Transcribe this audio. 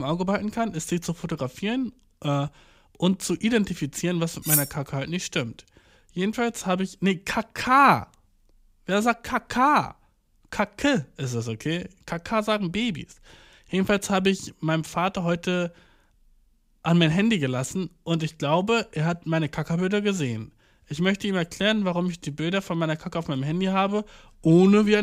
Auge behalten kann, ist sie zu fotografieren äh, und zu identifizieren, was mit meiner Kaka halt nicht stimmt. Jedenfalls habe ich... Nee, Kaka! Wer sagt Kaka? Kake ist das, okay? Kaka sagen Babys. Jedenfalls habe ich meinem Vater heute an mein Handy gelassen und ich glaube, er hat meine kaka gesehen. Ich möchte ihm erklären, warum ich die Bilder von meiner Kacke auf meinem Handy habe, ohne wie